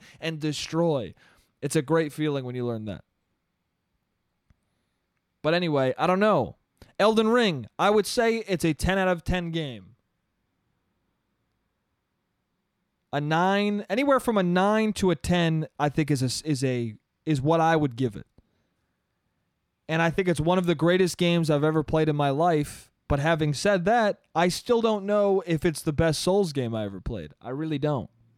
and destroy. It's a great feeling when you learn that. But anyway, I don't know. Elden Ring. I would say it's a ten out of ten game. A nine, anywhere from a nine to a ten, I think is a, is a is what I would give it and i think it's one of the greatest games i've ever played in my life but having said that i still don't know if it's the best souls game i ever played i really don't